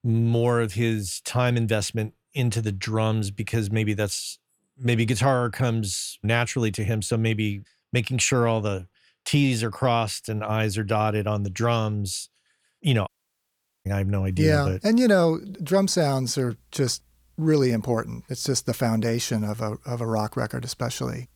more of his time investment into the drums because maybe that's maybe guitar comes naturally to him. So maybe making sure all the T's are crossed and I's are dotted on the drums. You know, speculating. I have no idea. Yeah, but. and you know, drum sounds are just really important. It's just the foundation of a, of a rock record, especially